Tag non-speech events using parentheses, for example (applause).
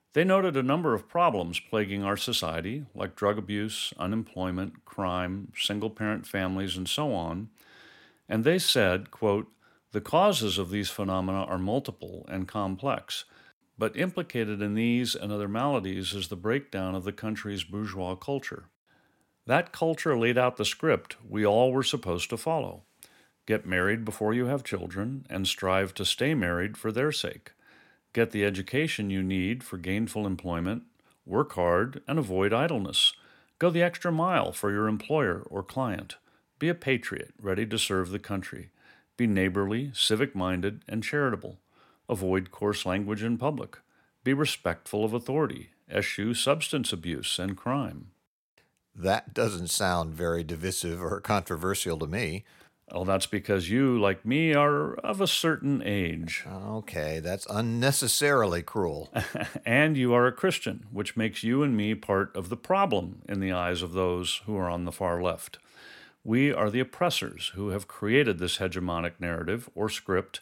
They noted a number of problems plaguing our society, like drug abuse, unemployment, crime, single parent families, and so on. And they said, quote, The causes of these phenomena are multiple and complex, but implicated in these and other maladies is the breakdown of the country's bourgeois culture. That culture laid out the script we all were supposed to follow get married before you have children, and strive to stay married for their sake. Get the education you need for gainful employment. Work hard and avoid idleness. Go the extra mile for your employer or client. Be a patriot ready to serve the country. Be neighborly, civic minded, and charitable. Avoid coarse language in public. Be respectful of authority. Eschew substance abuse and crime. That doesn't sound very divisive or controversial to me. Well, that's because you, like me, are of a certain age. Okay, that's unnecessarily cruel. (laughs) and you are a Christian, which makes you and me part of the problem in the eyes of those who are on the far left. We are the oppressors who have created this hegemonic narrative or script